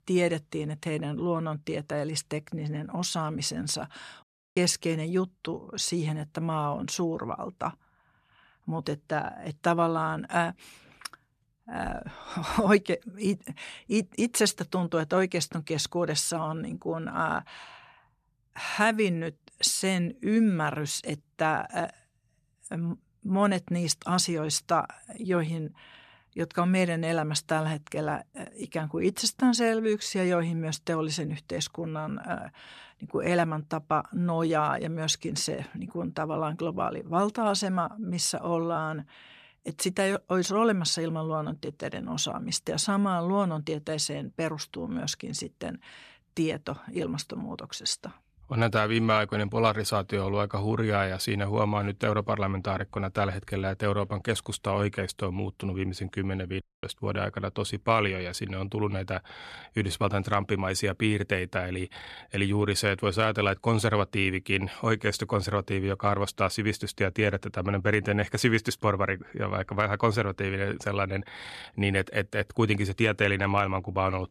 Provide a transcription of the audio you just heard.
tiedettiin, että heidän eli tekninen osaamisensa keskeinen juttu siihen, että maa on suurvalta, mutta että, että tavallaan ää, Äh, Itse itsestä tuntuu, että oikeiston keskuudessa on niin kun, äh, hävinnyt sen ymmärrys, että äh, monet niistä asioista, joihin, jotka on meidän elämässä tällä hetkellä äh, ikään kuin itsestäänselvyyksiä, joihin myös teollisen yhteiskunnan äh, niin elämäntapa nojaa ja myöskin se niin kun, tavallaan globaali valta-asema, missä ollaan, että sitä olisi olemassa ilman luonnontieteiden osaamista ja samaan luonnontieteeseen perustuu myöskin sitten tieto ilmastonmuutoksesta. On näin, tämä viimeaikoinen polarisaatio on ollut aika hurjaa ja siinä huomaa nyt europarlamentaarikkona tällä hetkellä, että Euroopan keskusta oikeisto on muuttunut viimeisen 10-15 vuoden aikana tosi paljon ja sinne on tullut näitä Yhdysvaltain trumpimaisia piirteitä. Eli, eli, juuri se, että voisi ajatella, että konservatiivikin, oikeistokonservatiivi, joka arvostaa sivistystä ja tiedettä, tämmöinen perinteinen ehkä sivistysporvari ja vaikka vähän konservatiivinen sellainen, niin että et, et kuitenkin se tieteellinen maailmankuva on